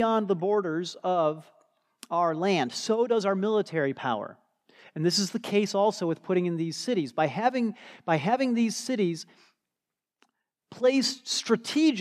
the borders of our land so does our military power and this is the case also with putting in these cities by having, by having these cities placed